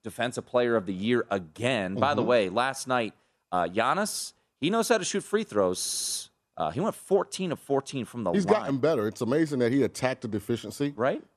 Defensive Player of the Year again. Mm-hmm. By the way, last night uh, Giannis. He knows how to shoot free throws. Uh, he went 14 of 14 from the he's line. He's gotten better. It's amazing that he attacked the deficiency. Right.